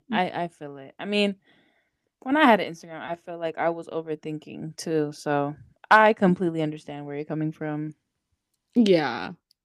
i i feel it i mean when i had an instagram i feel like i was overthinking too so i completely understand where you're coming from yeah